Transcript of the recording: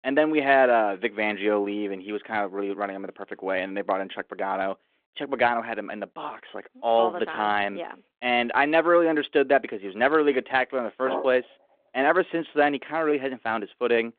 And then we had uh, Vic Vangio leave and he was kind of really running him in the perfect way and they brought in Chuck Pagano. Chuck Bagano had him in the box like all, all the, the time. time. Yeah. And I never really understood that because he was never really good tackler in the first place. And ever since then he kinda of really hasn't found his footing.